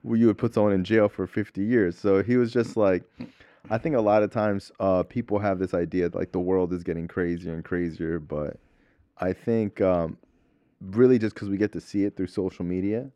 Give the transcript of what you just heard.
you would put someone in jail for fifty years." So he was just like, "I think a lot of times uh, people have this idea that like the world is getting crazier and crazier, but I think." Um, really just because we get to see it through social media